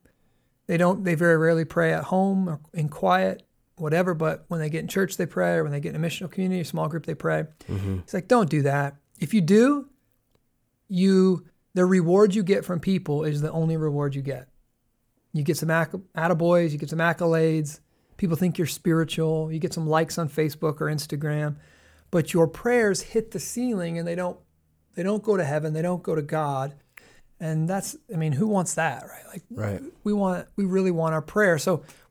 they don't, they very rarely pray at home or in quiet, whatever, but when they get in church, they pray, or when they get in a missional community, a small group, they pray. Mm-hmm. It's like, don't do that. If you do, you the reward you get from people is the only reward you get. You get some attaboys, you get some accolades people think you're spiritual you get some likes on facebook or instagram but your prayers hit the ceiling and they don't they don't go to heaven they don't go to god and that's i mean who wants that right like right. we want we really want our prayer so